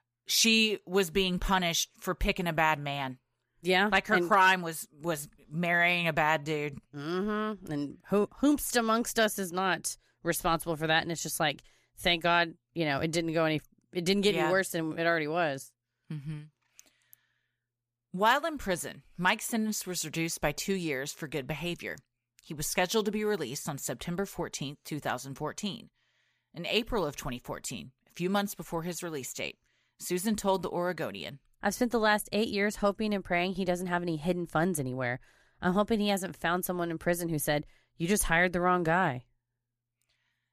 she was being punished for picking a bad man. Yeah, like her and- crime was was marrying a bad dude Mm-hmm. and who amongst us is not responsible for that and it's just like thank god you know it didn't go any it didn't get yeah. any worse than it already was hmm while in prison mike's sentence was reduced by two years for good behavior he was scheduled to be released on september fourteenth two thousand fourteen 2014. in april of twenty fourteen a few months before his release date susan told the oregonian. i've spent the last eight years hoping and praying he doesn't have any hidden funds anywhere. I'm hoping he hasn't found someone in prison who said, You just hired the wrong guy.